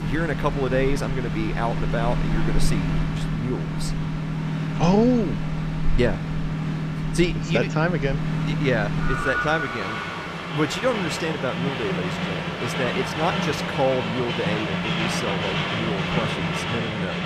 Here in a couple of days I'm going to be out and about and you're going to see just mules. Oh. Yeah. See, it's you, that time again. Yeah, it's that time again. What you don't understand about Mule Day, ladies and gentlemen, is that it's not just called Mule Day and then we sell like mule plushies. No, no, no, no.